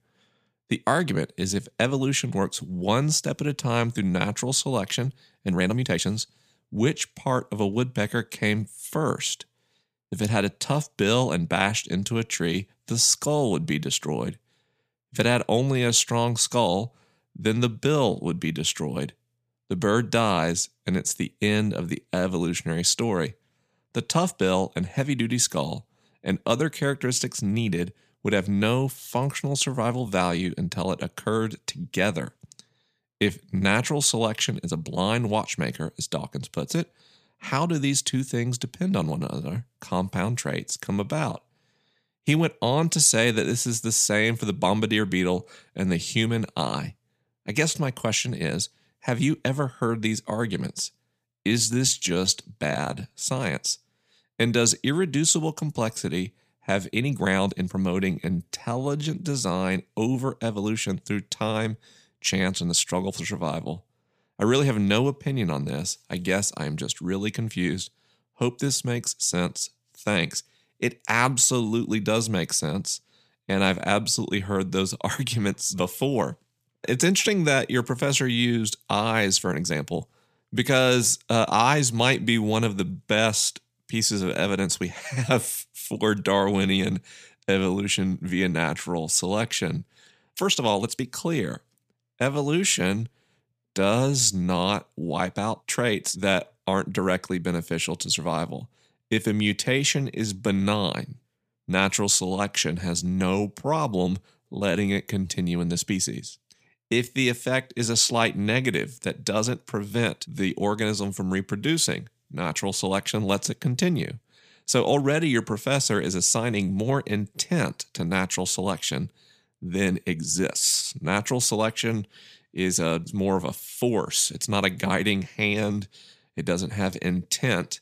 The argument is if evolution works one step at a time through natural selection and random mutations, which part of a woodpecker came first? If it had a tough bill and bashed into a tree, the skull would be destroyed. If it had only a strong skull, then the bill would be destroyed. The bird dies, and it's the end of the evolutionary story. The tough bill and heavy duty skull and other characteristics needed would have no functional survival value until it occurred together. If natural selection is a blind watchmaker, as Dawkins puts it, how do these two things depend on one another? Compound traits come about. He went on to say that this is the same for the bombardier beetle and the human eye. I guess my question is have you ever heard these arguments? Is this just bad science? And does irreducible complexity have any ground in promoting intelligent design over evolution through time, chance, and the struggle for survival? I really have no opinion on this. I guess I'm just really confused. Hope this makes sense. Thanks. It absolutely does make sense. And I've absolutely heard those arguments before. It's interesting that your professor used eyes for an example, because uh, eyes might be one of the best pieces of evidence we have for Darwinian evolution via natural selection. First of all, let's be clear evolution. Does not wipe out traits that aren't directly beneficial to survival. If a mutation is benign, natural selection has no problem letting it continue in the species. If the effect is a slight negative that doesn't prevent the organism from reproducing, natural selection lets it continue. So already your professor is assigning more intent to natural selection than exists. Natural selection. Is a, more of a force. It's not a guiding hand. It doesn't have intent